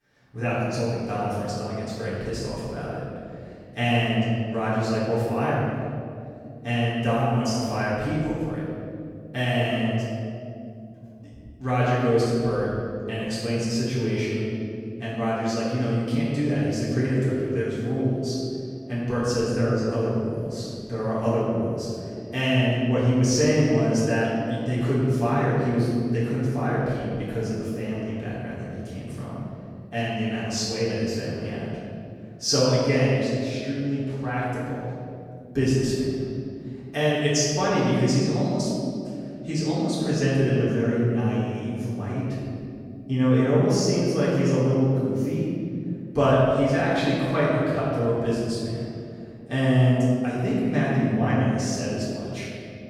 without consulting Don first Don gets very pissed off about it and Roger's like well fire him and Don wants to fire Pete over it. And Roger goes to Bert and explains the situation, and Roger's like, "You know, you can't do that. He's the creative director. There's rules." And Bert says, there are other rules. There are other rules." And what he was saying was that they couldn't, fire, he was, they couldn't fire Pete because of the family background that he came from and the amount of sway that his family had. So again, just extremely practical businessman. And it's funny because he's almost he's almost presented in a very naive light. You know, it almost seems like he's a little goofy, but he's actually quite a cutthroat businessman. And I think Matthew Weiner has said as much